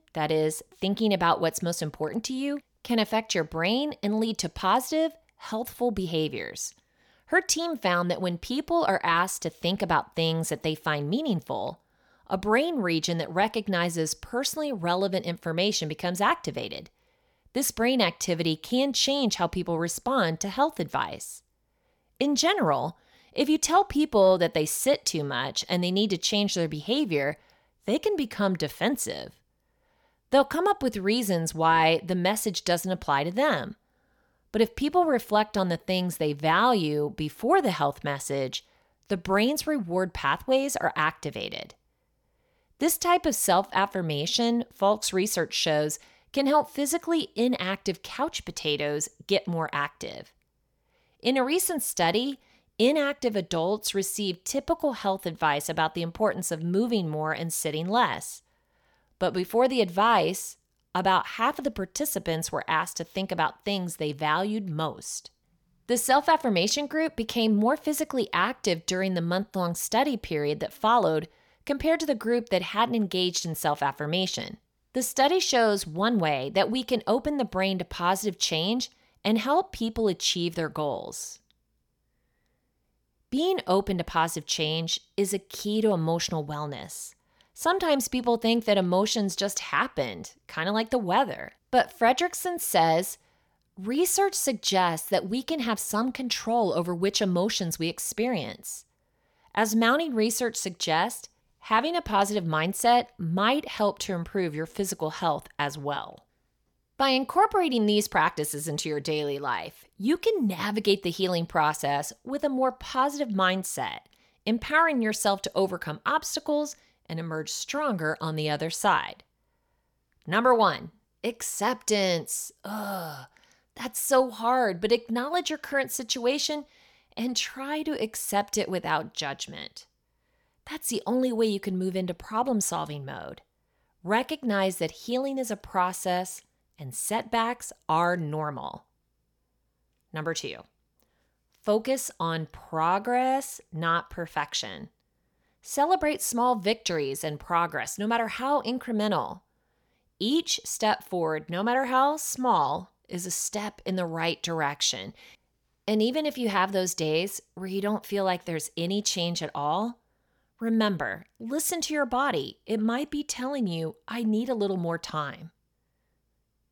that is, thinking about what's most important to you, can affect your brain and lead to positive, healthful behaviors. Her team found that when people are asked to think about things that they find meaningful, a brain region that recognizes personally relevant information becomes activated. This brain activity can change how people respond to health advice. In general, if you tell people that they sit too much and they need to change their behavior, they can become defensive. They'll come up with reasons why the message doesn't apply to them but if people reflect on the things they value before the health message the brain's reward pathways are activated this type of self-affirmation falk's research shows can help physically inactive couch potatoes get more active in a recent study inactive adults received typical health advice about the importance of moving more and sitting less but before the advice about half of the participants were asked to think about things they valued most. The self affirmation group became more physically active during the month long study period that followed compared to the group that hadn't engaged in self affirmation. The study shows one way that we can open the brain to positive change and help people achieve their goals. Being open to positive change is a key to emotional wellness. Sometimes people think that emotions just happened, kind of like the weather. But Fredrickson says research suggests that we can have some control over which emotions we experience. As mounting research suggests, having a positive mindset might help to improve your physical health as well. By incorporating these practices into your daily life, you can navigate the healing process with a more positive mindset, empowering yourself to overcome obstacles. And emerge stronger on the other side. Number one, acceptance. Ugh, that's so hard, but acknowledge your current situation and try to accept it without judgment. That's the only way you can move into problem solving mode. Recognize that healing is a process and setbacks are normal. Number two, focus on progress, not perfection. Celebrate small victories and progress, no matter how incremental. Each step forward, no matter how small, is a step in the right direction. And even if you have those days where you don't feel like there's any change at all, remember, listen to your body. It might be telling you, I need a little more time.